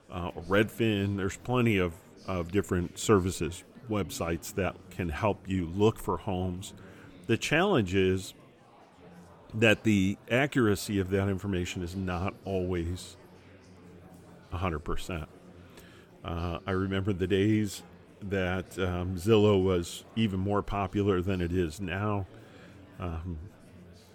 Redfin. There's plenty of, of different services, websites that can help you look for homes. The challenge is that the accuracy of that information is not always a hundred percent. I remember the days that, um, Zillow was even more popular than it is now. Um,